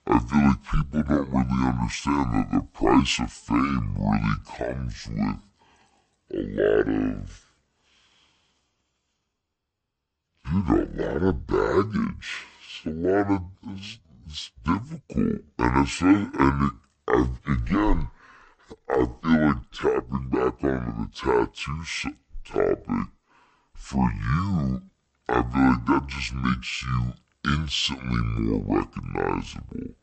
I feel like people don't really understand that the price of fame really comes with a lot of dude, a lot of baggage. It's a lot of it's, it's difficult, and it's and it, I, again, I feel like tapping back onto the tattoo topic for you i feel like that just makes you instantly more recognizable